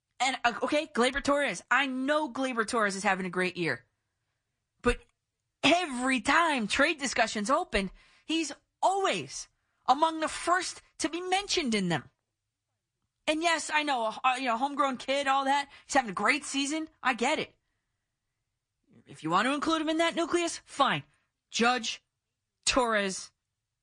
And okay, Glaber Torres. I know Glaber Torres is having a great year. But every time trade discussions open, he's Always among the first to be mentioned in them. And yes, I know a you know, homegrown kid, all that. He's having a great season. I get it. If you want to include him in that nucleus, fine. Judge Torres